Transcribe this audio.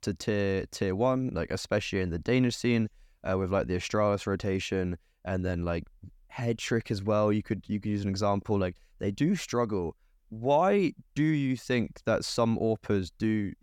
to tier tier one, like especially in the Danish scene uh, with like the Astralis rotation, and then like head trick as well. You could you could use an example like they do struggle. Why do you think that some orpers do